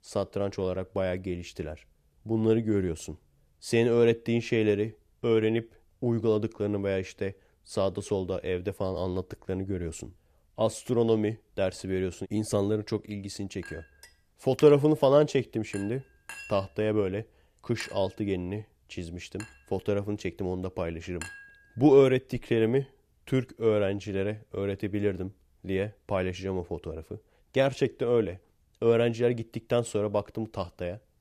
satranç olarak bayağı geliştiler. Bunları görüyorsun. Senin öğrettiğin şeyleri öğrenip uyguladıklarını veya işte sağda solda evde falan anlattıklarını görüyorsun. Astronomi dersi veriyorsun. İnsanların çok ilgisini çekiyor. Fotoğrafını falan çektim şimdi. Tahtaya böyle kış altıgenini çizmiştim. Fotoğrafını çektim onu da paylaşırım bu öğrettiklerimi Türk öğrencilere öğretebilirdim diye paylaşacağım o fotoğrafı. Gerçekte öyle. Öğrenciler gittikten sonra baktım tahtaya.